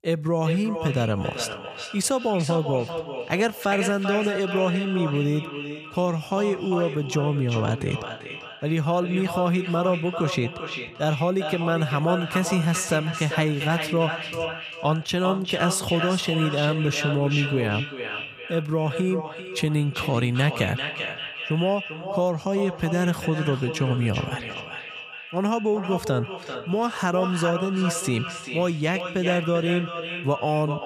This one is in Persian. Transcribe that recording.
ابراهیم پدر ماست عیسی با آنها گفت اگر فرزندان ابراهیم می بودید کارهای او را به جا می آوردید ولی حال می خواهید مرا بکشید در حالی که من همان کسی هستم که حقیقت را آنچنان که از خدا شنیدم به شما می گویم ابراهیم چنین کاری نکرد شما کارهای پدر خود را به جا می آورید آنها به او گفتند ما حرامزاده نیستیم ما یک پدر داریم و آن